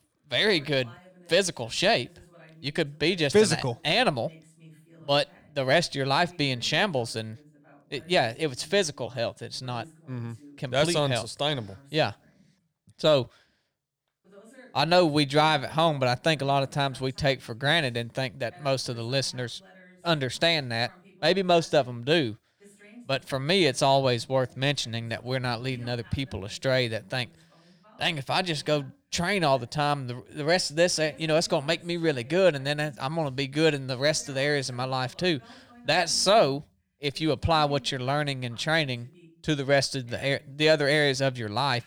very good physical shape. You could be just physical an animal, but the rest of your life be in shambles and it, yeah, if it's physical health, it's not mm-hmm. complete. That's unsustainable. Health. Yeah. So I know we drive at home, but I think a lot of times we take for granted and think that most of the listeners understand that maybe most of them do but for me it's always worth mentioning that we're not leading other people astray that think dang if i just go train all the time the, the rest of this you know it's gonna make me really good and then i'm gonna be good in the rest of the areas of my life too that's so if you apply what you're learning and training to the rest of the er- the other areas of your